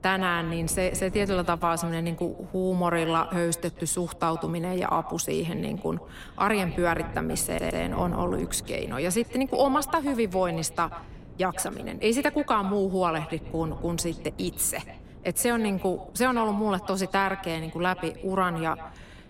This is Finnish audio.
tänään, niin se, se tietyllä tavalla semmoinen niinku huumorilla höystetty suhtautuminen ja apu siihen niinku arjen pyörittämiseen on ollut yksi keino. Ja sitten niinku omasta hyvinvoinnista jaksaminen. Ei sitä kukaan muu huolehdi kuin, kuin sitten itse. Et se, on niinku, se, on ollut mulle tosi tärkeä niinku läpi uran ja,